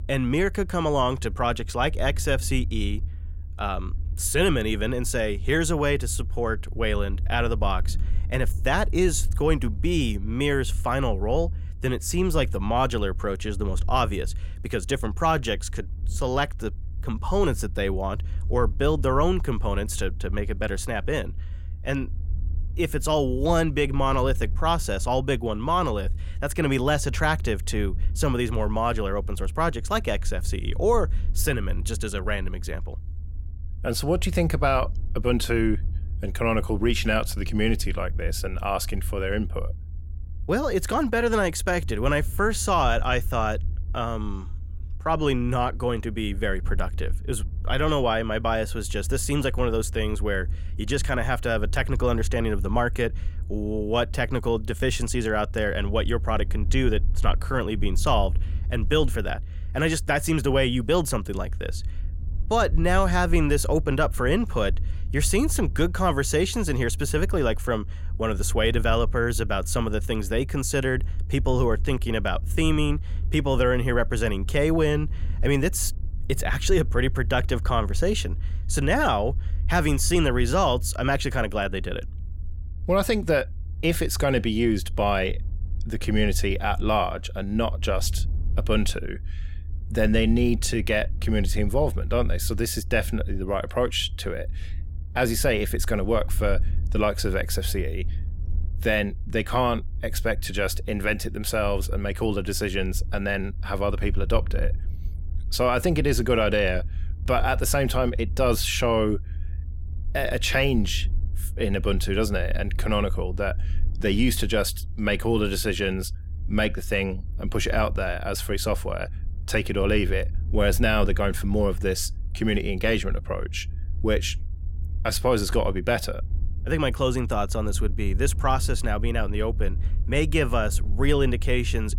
And Mir could come along to projects like XFCE, um, Cinnamon even, and say, here's a way to support Wayland out of the box. And if that is going to be Mir's final role, then it seems like the modular approach is the most obvious, because different projects could select the components that they want or build their own components to, to make a better snap in. And if it's all one big monolithic process, all big one monolith, that's going to be less attractive to some of these more modular open source projects like XFCE or Cinnamon, just as a random example. And so, what do you think about Ubuntu and Canonical reaching out to the community like this and asking for their input? Well, it's gone better than I expected. When I first saw it, I thought, um, Probably not going to be very productive. It was, I don't know why. My bias was just this seems like one of those things where you just kind of have to have a technical understanding of the market, what technical deficiencies are out there, and what your product can do that's not currently being solved, and build for that. And I just that seems the way you build something like this. But now, having this opened up for input, you're seeing some good conversations in here, specifically like from one of the Sway developers about some of the things they considered, people who are thinking about theming, people that are in here representing Kwin. I mean, it's, it's actually a pretty productive conversation. So now, having seen the results, I'm actually kind of glad they did it. Well, I think that if it's going to be used by the community at large and not just Ubuntu, then they need to get community involvement, don't they? So, this is definitely the right approach to it. As you say, if it's going to work for the likes of XFCE, then they can't expect to just invent it themselves and make all the decisions and then have other people adopt it. So, I think it is a good idea. But at the same time, it does show a change in Ubuntu, doesn't it? And Canonical, that they used to just make all the decisions, make the thing, and push it out there as free software take it or leave it whereas now they're going for more of this community engagement approach which i suppose has got to be better i think my closing thoughts on this would be this process now being out in the open may give us real indications